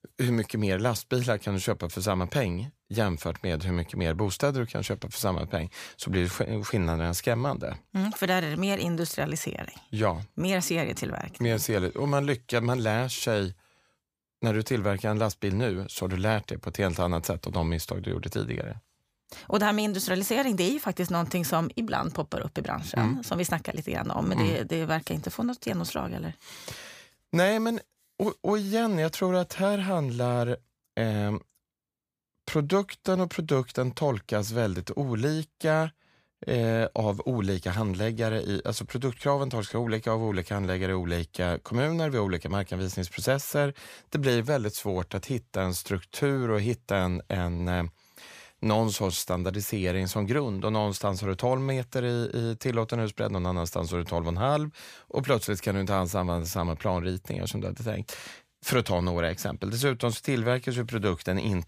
hur mycket mer lastbilar kan du köpa för samma peng, jämfört med hur mycket mer bostäder du kan köpa för samma peng, så blir skillnaden skrämmande. Mm, för där är det mer industrialisering. Ja. Mer, serietillverkning. mer serietillverkning. Och man lyckas, man lär sig. När du tillverkar en lastbil nu, så har du lärt dig på ett helt annat sätt av de misstag du gjorde tidigare. Och det här med industrialisering, det är ju faktiskt någonting som ibland poppar upp i branschen, mm. som vi snackar lite grann om. Men mm. det, det verkar inte få något genomslag. Eller? Nej, men och, och igen, jag tror att här handlar eh, produkten och produkten tolkas väldigt olika eh, av olika handläggare, i, alltså produktkraven tolkas olika av olika handläggare i olika kommuner, vid olika markanvisningsprocesser. Det blir väldigt svårt att hitta en struktur och hitta en, en eh, någon sorts standardisering som grund och någonstans har du 12 meter i, i tillåten husbredd, någon annanstans har du 12,5 och plötsligt kan du inte använda samma planritningar som du hade tänkt. För att ta några exempel. Dessutom så tillverkas ju produkten